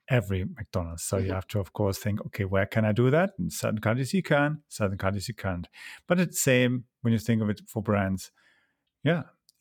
every McDonald's. So yeah. you have to, of course, think, okay, where can I do that? In certain countries, you can, certain countries, you can't. But it's same when you think of it for brands. Yeah,